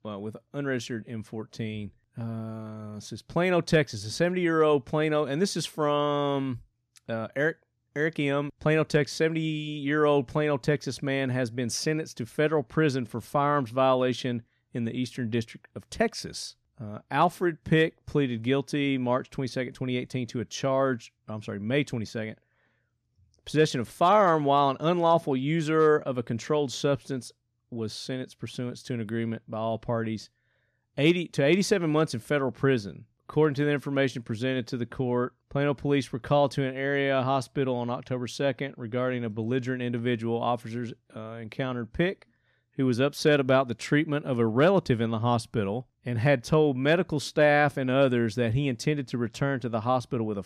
well, with an unregistered M14. Uh, it says Plano, Texas. A 70 year old Plano, and this is from uh, Eric, Eric M. Plano, Texas. 70 year old Plano, Texas man has been sentenced to federal prison for firearms violation in the Eastern District of Texas. Uh, Alfred Pick pleaded guilty March 22nd, 2018 to a charge. I'm sorry, May 22nd possession of firearm while an unlawful user of a controlled substance was sentenced pursuant to an agreement by all parties 80 to 87 months in federal prison according to the information presented to the court plano police were called to an area hospital on october 2nd regarding a belligerent individual officers uh, encountered pick who was upset about the treatment of a relative in the hospital and had told medical staff and others that he intended to return to the hospital with a